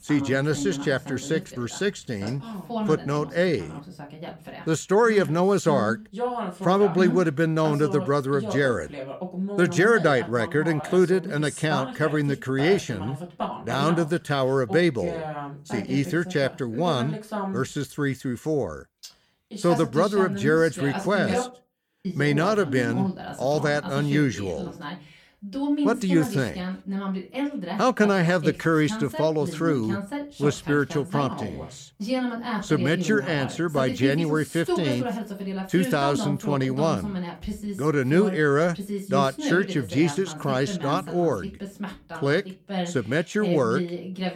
See Genesis chapter 6, verse 16, footnote A. The story of Noah's ark probably would have been known to the brother of Jared. The Jaredite record included an account covering the creation down to the Tower of Babel. See Ether chapter 1, verses 3 through 4. So the brother of Jared's request may not have been all that unusual what do you think how can i have the courage to follow through with spiritual promptings submit your answer by january 15th 2021 go to newera.churchofjesuschrist.org click submit your work